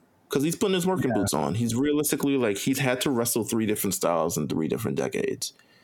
Cuz he's putting his working yeah. boots on. He's realistically like he's had to wrestle three different styles in three different decades.